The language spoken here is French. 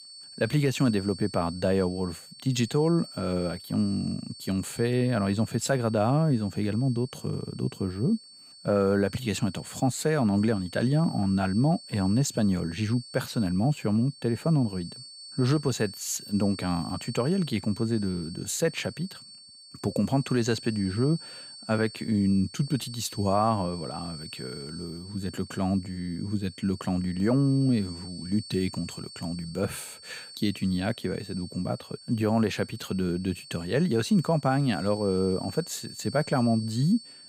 l'application est développée par direwolf digital euh, qui, ont, qui ont fait alors ils ont fait sagrada ils ont fait également d'autres, d'autres jeux euh, l'application est en français en anglais en italien en allemand et en espagnol j'y joue personnellement sur mon téléphone Android. le jeu possède donc un, un tutoriel qui est composé de sept de chapitres pour comprendre tous les aspects du jeu, avec une toute petite histoire, euh, voilà, avec euh, le, vous, êtes le clan du, vous êtes le clan du, lion et vous luttez contre le clan du bœuf qui est une IA qui va essayer de vous combattre. Durant les chapitres de, de tutoriel, il y a aussi une campagne. Alors, euh, en fait, c'est, c'est pas clairement dit,